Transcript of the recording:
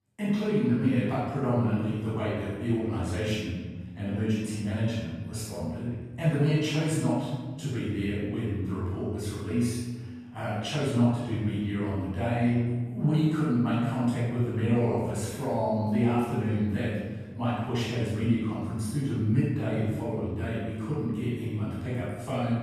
including the mayor, but predominantly the way that the organization and emergency management responded and the mayor chose not to be there when the report was released uh, chose not to do media on the day we couldn 't make contact with the mayoral office from the afternoon that Mike Bush had his media conference through to midday the following day we couldn 't get anyone to pick up the phone.